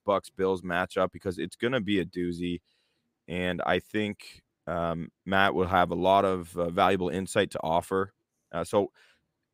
bucks bills matchup because it's gonna be a doozy and i think um, matt will have a lot of uh, valuable insight to offer uh, so